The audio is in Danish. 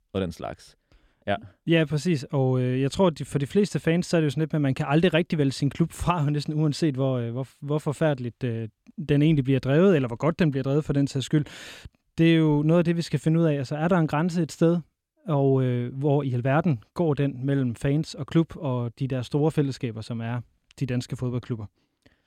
og den slags? Ja, ja præcis. Og øh, jeg tror, at for de fleste fans så er det jo sådan lidt, at man kan aldrig rigtig vælge sin klub fra, næsten uanset hvor, øh, hvor, hvor forfærdeligt øh, den egentlig bliver drevet, eller hvor godt den bliver drevet for den sags skyld det er jo noget af det, vi skal finde ud af. Altså, er der en grænse et sted, og øh, hvor i verden går den mellem fans og klub og de der store fællesskaber, som er de danske fodboldklubber?